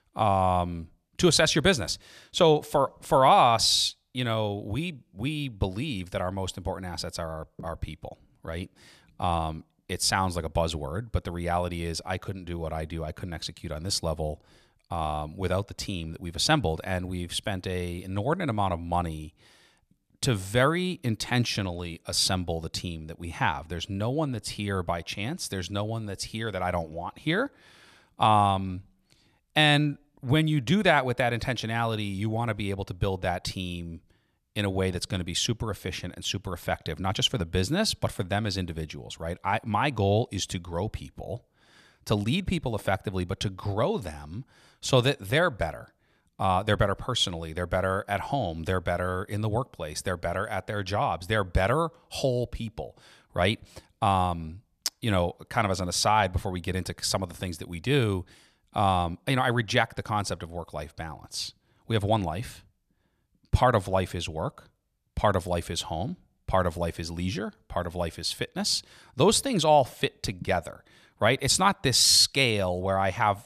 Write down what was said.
um, to assess your business so for for us you know we we believe that our most important assets are our, our people right um, it sounds like a buzzword but the reality is i couldn't do what i do i couldn't execute on this level um, without the team that we've assembled. And we've spent an inordinate amount of money to very intentionally assemble the team that we have. There's no one that's here by chance. There's no one that's here that I don't want here. Um, and when you do that with that intentionality, you want to be able to build that team in a way that's going to be super efficient and super effective, not just for the business, but for them as individuals, right? I, my goal is to grow people to lead people effectively but to grow them so that they're better uh, they're better personally they're better at home they're better in the workplace they're better at their jobs they're better whole people right um, you know kind of as an aside before we get into some of the things that we do um, you know i reject the concept of work-life balance we have one life part of life is work part of life is home part of life is leisure part of life is fitness those things all fit together right it's not this scale where i have